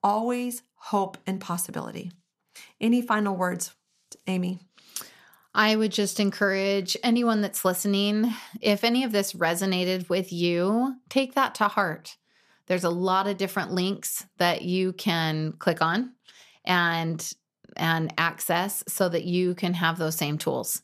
always hope and possibility. Any final words? Amy, I would just encourage anyone that's listening. if any of this resonated with you, take that to heart. There's a lot of different links that you can click on and and access so that you can have those same tools.